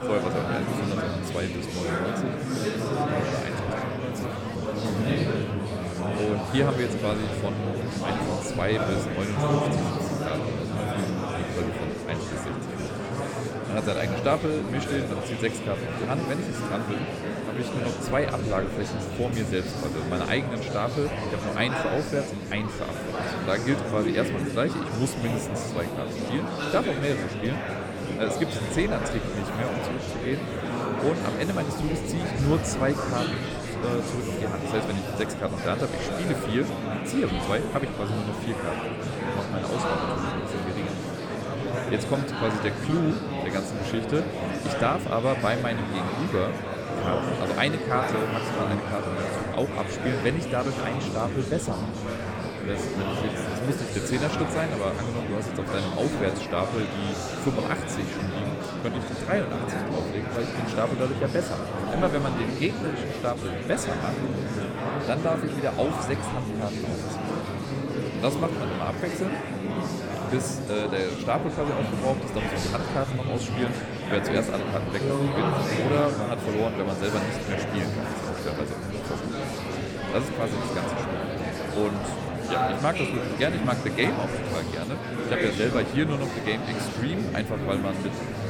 vorher war es ja auch nicht 1 bis 100, sondern 2 bis 99 äh, oder 1 bis 99. Bin mir nicht ganz sicher gerade. Und hier haben wir jetzt quasi von, ich meine von 2 bis 59 sind die Karten. Also man Geht quasi von 1 bis 60 hoch. Man hat seinen eigenen Stapel, mischt ihn, man zieht sechs Karten auf die Hand. Wenn ich jetzt dran bin, habe ich nur noch zwei Ablageflächen vor mir selbst quasi. Also meine eigenen Stapel. Ich habe nur einen für aufwärts und einen für abwärts. Und da gilt quasi erstmal das Gleiche. Ich muss mindestens zwei Karten spielen. Ich darf auch mehrere spielen. Es gibt diesen Zehnertrick trick nicht mehr, um zurückzugehen. Und am Ende meines Zuges ziehe ich nur zwei Karten zurück auf die Hand. Das heißt, wenn ich sechs Karten auf der Hand habe, ich spiele vier. Ziehe aber nur zwei, habe ich quasi nur noch vier Karten auf der Hand. Das macht meine Auswahl natürlich ein bisschen geringer. Jetzt kommt quasi der Clou der ganzen Geschichte. Ich darf aber bei meinem Gegenüber Karten, also eine Karte, maximal eine Karte in meinem Zug auch abspielen, wenn ich dadurch einen Stapel besser mache. Das heißt, wenn ich jetzt, das muss nicht der Zehnerschritt schritt sein, aber angenommen, du hast jetzt auf deinem Aufwärtsstapel die 85 schon liegen, könnte ich die 83 drauflegen, weil ich den Stapel dadurch ja besser mache. Und immer wenn man den gegnerischen Stapel besser macht. Dann darf ich wieder auf sechs Handkarten aufziehen. Und das macht man immer abwechselnd, bis äh, der Stapel quasi aufgebraucht ist. Da muss man die Handkarten noch ausspielen. Und wer zuerst alle Karten weg hat, gewinnt. Oder man hat verloren, wenn man selber nicht mehr spielen kann, was ja auch stellenweise irgendwann mal vorkommen kann. Das ist quasi das ganze Spiel. Und ja, ich mag das wirklich gerne. Ich mag The Game auch total gerne. Ich habe ja selber hier nur noch The Game Extreme, einfach weil man mit